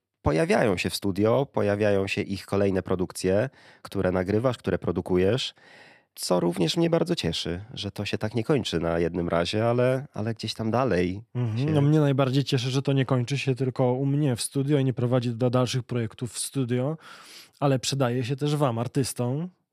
pojawiają się w studio, pojawiają się ich kolejne produkcje, które nagrywasz, które produkujesz co również mnie bardzo cieszy, że to się tak nie kończy na jednym razie, ale, ale gdzieś tam dalej. Mm-hmm. Się... No mnie najbardziej cieszy, że to nie kończy się tylko u mnie w studio i nie prowadzi do dalszych projektów w studio, ale przydaje się też wam, artystom,